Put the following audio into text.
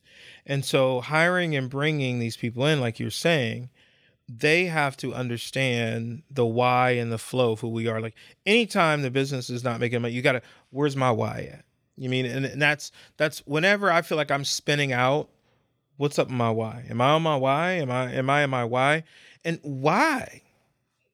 And so, hiring and bringing these people in, like you're saying, they have to understand the why and the flow of who we are. Like anytime the business is not making money, you got to, where's my why at? You mean, and that's, that's whenever I feel like I'm spinning out. What's up my why? Am I on my why? Am I am I in my why? And why?